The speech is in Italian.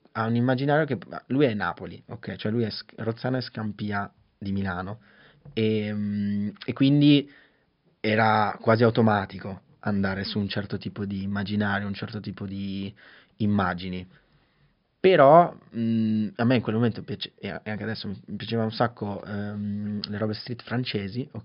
ha un immaginario che, lui è Napoli, ok, cioè lui è Rozzano e Scampia di Milano, e, e quindi era quasi automatico andare su un certo tipo di immaginario un certo tipo di immagini però mh, a me in quel momento piace e anche adesso mi piaceva un sacco ehm, le robe street francesi